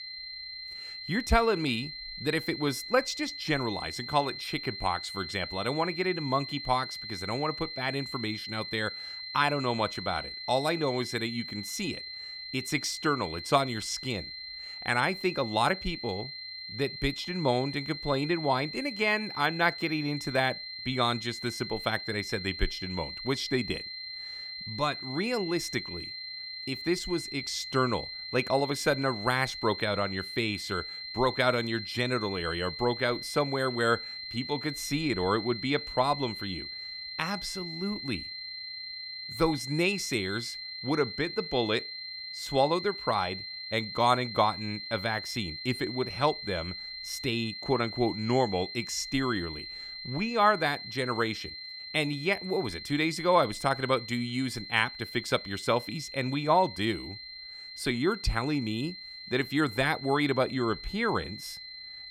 You're telling me that if it was, let's just generalize and call it chicken pox, for example. I don't want to get into monkey pox because I don't want to put bad information out there. I don't know much about it. All I know is that you can see it. It's external, it's on your skin. And I think a lot of people that bitched and moaned and complained and whined, and again, I'm not getting into that beyond just the simple fact that I said they bitched and moaned, which they did. But realistically, if this was external, like all of a sudden a rash broke out on your face or broke out on your genital area or broke out somewhere where people could see it or it would be a problem for you, absolutely. Those naysayers would have bit the bullet, swallowed their pride, and gone and gotten a vaccine if it would help them stay quote unquote normal exteriorly. We are that generation. And yet, what was it? Two days ago, I was talking about do you use an app to fix up your selfies? And we all do. So you're telling me that if you're that worried about your appearance,